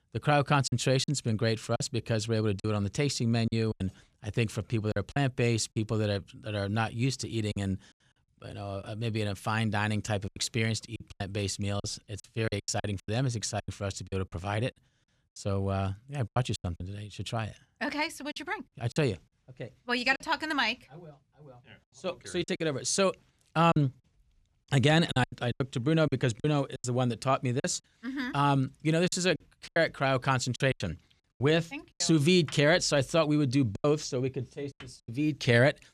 the crowd concentration has been great for us because we're able to do it on the tasting menu and i think for people that are plant-based people that are, that are not used to eating and you know maybe in a fine dining type of experience to eat plant-based meals it's very exciting for them it's exciting for us to be able to provide it so uh, yeah, i brought you something today you should try it okay so what'd you bring i'll tell you Okay. Well, you got to so, talk in the mic. I will. I will. Yeah, so, you so, you take it over. So, um, again, and I, I, look to Bruno because Bruno is the one that taught me this. Mm-hmm. Um, you know, this is a carrot cryo concentration with sous vide carrot. So I thought we would do both, so we could taste the sous vide carrot